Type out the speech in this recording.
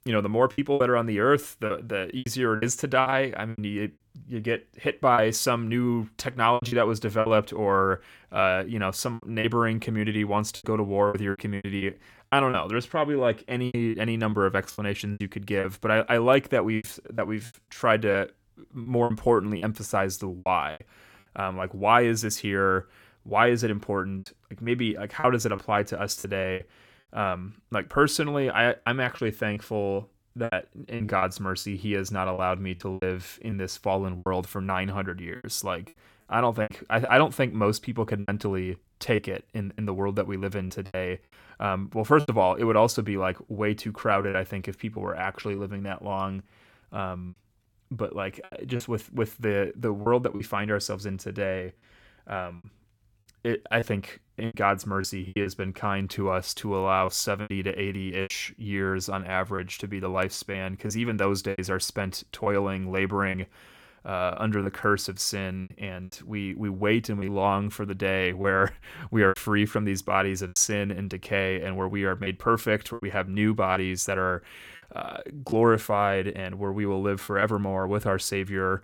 you know the more people that are on the earth the the easier it is to die. I mean you you get hit by some new technology that was developed or uh, you know some neighboring community wants to go to war with your community. I don't know there's probably like any any number of explanations you could give but I, I like that we've that we've tried to more importantly emphasize the why. Um, like why is this here why is it important like maybe like how does it apply to us today um like personally i i'm actually thankful that in god's mercy he has not allowed me to live in this fallen world for 900 years like i don't think i, I don't think most people could mentally take it in in the world that we live in today um well first of all it would also be like way too crowded i think if people were actually living that long um but like just with with the the world that we find ourselves in today, um, it, I think in God's mercy He has been kind to us to allow seventy to eighty ish years on average to be the lifespan because even those days are spent toiling, laboring, uh, under the curse of sin, and we we wait and we long for the day where we are free from these bodies of sin and decay, and where we are made perfect, where we have new bodies that are. Uh, glorified and where we will live forevermore with our Savior,